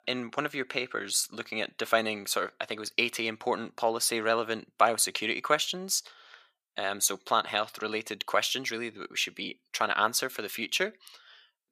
in one of your papers looking at defining sort of I think it was eighty important policy relevant biosecurity questions. Um, so plant health related questions really that we should be trying to answer for the future.